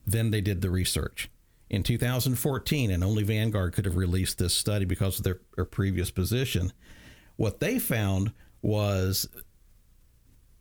Then they did the research. In 2014, and only Vanguard could have released this study because of their, their previous position, what they found was.